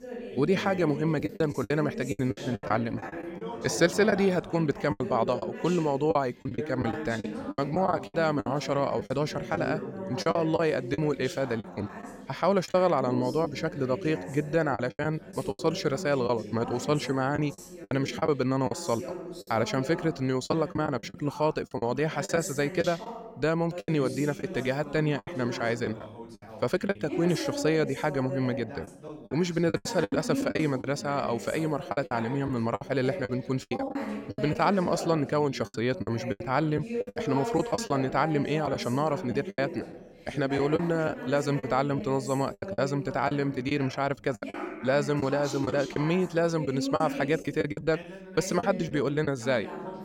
ودي حاجة مهمة جدا كلنا محتاجين ان احنا نتعلمها. السلسلة دي هتكون بتكمل بعضها وكل موضوع هيكون بيكمل التاني، مجموعة كده من عشرة او حداشر حلقة ان شاء الله يقدموا الافادة لكم. هحاول اشتغل على الموضوع بشكل دقيق جدا علشان ما توصلش رسائل غلط ما توصلش معاني انا مش حابب ان انا اوصلها علشان فكره انه يوصل لك معنى بشكل خاطئ في مواضيع حساسه زي كده ده ممكن يودينا في اتجاهات تانية احنا مش عايزينها ففكره تكوين الشخصيه دي حاجه مهمه جدا ومش بندرسها للاسف في اي مدرسه او في اي مرحله تعليميه من المراحل اللي احنا بنكون فيها مش بنتعلم اصلا نكون شخصيتنا مش بنتعلم احنا مفروض اصلا نتعلم ايه علشان نعرف ندير حياتنا احنا بيقولوا لنا لازم تتعلم تنظم وقتك لازم تتعلم تدير مش عارف كذا لازم ولازم ولا كميه لازم بنسمعها في حاجات كتير جدا بس ما حدش بيقول لنا ازاي